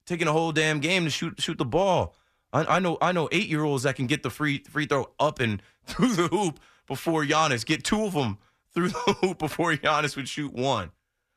Taking a whole damn game to shoot, shoot the ball. I know I know eight-year-olds that can get the free free throw up and through the hoop before Giannis get two of them through the hoop before Giannis would shoot one.